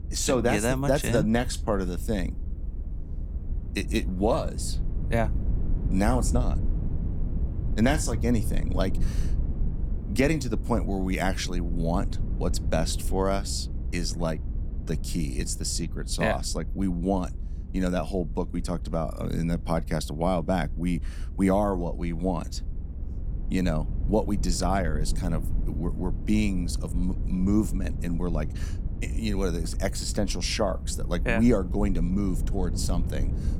so that's, that the, that's the next part of the thing it, it was yeah now it's not and that's like anything like getting to the point where we actually want what's best for us is like the key it's the secret sauce yeah. like we want you know that whole book we talked about in the podcast a while back we we are what we want you know what we desire is kind of we're, we're beings of m- movement and we're like you know what are those existential sharks that like yeah. we are going to move towards something.